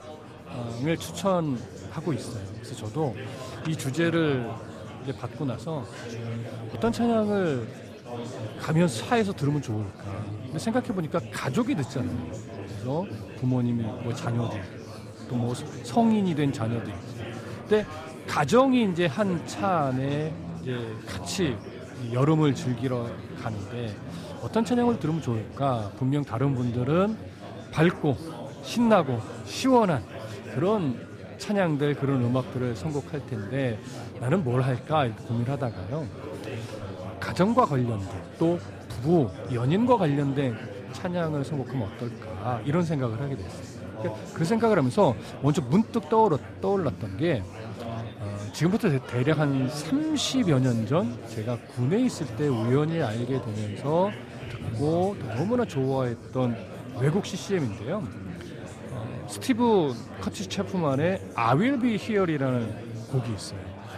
추천하고 있어요. 그래서 저도 이 주제를 이제 받고 나서 어떤 찬양을 가면 사에서 들으면 좋을까. 근데 생각해 보니까 가족이 듣잖아요. 그래서 부모님이 있고 자녀도 있고 또뭐 성인이 된 자녀도 있고. 근데 가정이 이제 한차 안에 이제 같이 여름을 즐기러 가는데 어떤 찬양을 들으면 좋을까 분명 다른 분들은 밝고 신나고 시원한 그런 찬양들 그런 음악들을 선곡할 텐데 나는 뭘 할까 이렇게 고민하다가요 아, 가정과 관련된 또 부부 연인과 관련된 찬양을 선곡하면 어떨까 이런 생각을 하게 됐어요 그 생각을 하면서 먼저 문득 떠오르, 떠올랐던 게 어, 지금부터 대략 한 30여 년전 제가 군에 있을 때 우연히 알게 되면서 듣고 또 너무나 좋아했던 외국 CCM인데요. 어, 스티브 커티스 체프만의 I will be here이라는 곡이 있어요.